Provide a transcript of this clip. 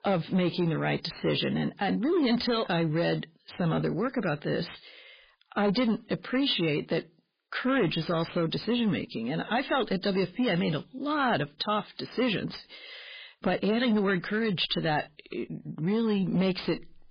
of making the right decision. And, and really, until I read some other work about this, I didn't appreciate that courage is also decision making and i felt at wfp i made a lot of tough decisions but adding the word courage to that really makes it